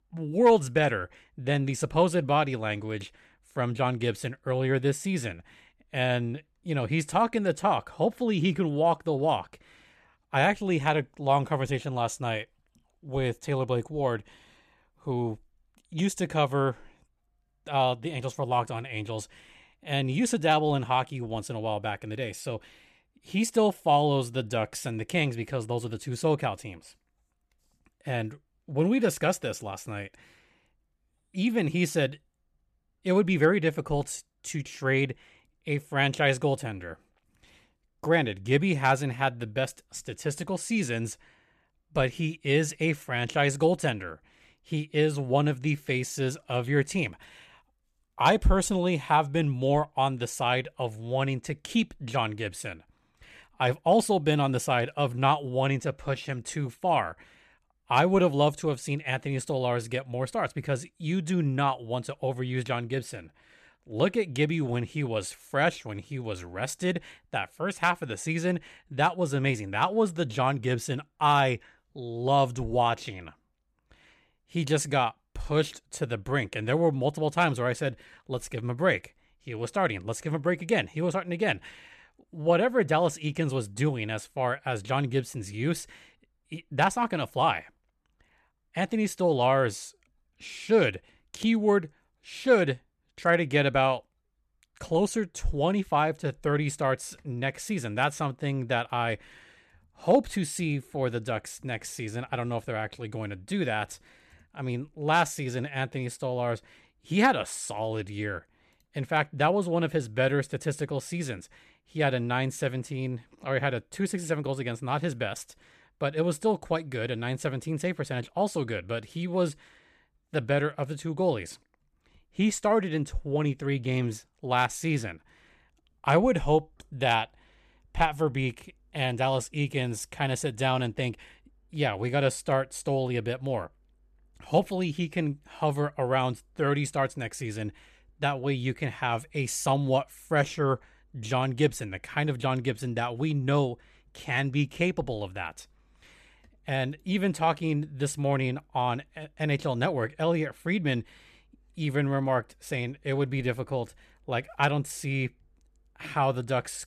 Worlds better than the supposed body language from John Gibson earlier this season. And, you know, he's talking the talk. Hopefully he can walk the walk. I actually had a long conversation last night with Taylor Blake Ward, who used to cover uh the Angels for Locked On Angels, and used to dabble in hockey once in a while back in the day. So he still follows the Ducks and the Kings because those are the two SoCal teams. And when we discussed this last night, even he said it would be very difficult to trade a franchise goaltender. Granted, Gibby hasn't had the best statistical seasons, but he is a franchise goaltender. He is one of the faces of your team. I personally have been more on the side of wanting to keep John Gibson. I've also been on the side of not wanting to push him too far. I would have loved to have seen Anthony Stolarz get more starts because you do not want to overuse John Gibson. Look at Gibby when he was fresh, when he was rested that first half of the season. That was amazing. That was the John Gibson I loved watching. He just got pushed to the brink, and there were multiple times where I said, "Let's give him a break." He was starting. Let's give him a break again. He was starting again. Whatever Dallas Eakins was doing as far as John Gibson's use, that's not going to fly. Anthony Stolars should, keyword should try to get about closer 25 to 30 starts next season. That's something that I hope to see for the Ducks next season. I don't know if they're actually going to do that. I mean, last season, Anthony Stolars, he had a solid year. In fact, that was one of his better statistical seasons. He had a 9 17, or he had a 267 goals against, not his best but it was still quite good. a 917 save percentage also good, but he was the better of the two goalies. he started in 23 games last season. i would hope that pat verbeek and dallas eakins kind of sit down and think, yeah, we gotta start stoley a bit more. hopefully he can hover around 30 starts next season. that way you can have a somewhat fresher john gibson, the kind of john gibson that we know can be capable of that. And even talking this morning on NHL Network, Elliot Friedman even remarked saying it would be difficult. Like I don't see how the Ducks